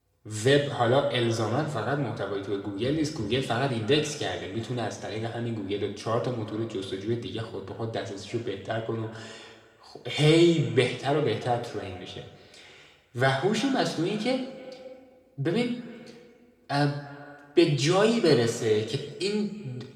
وب حالا الزامن فقط محتوایی تو گوگل نیست گوگل فقط ایندکس کرده میتونه از طریق همین گوگل و چهار تا موتور جستجوی دیگه خود به خود رو بهتر کنه و خ... هی بهتر و بهتر ترین بشه و هوش مصنوعی که ببین به جایی برسه که این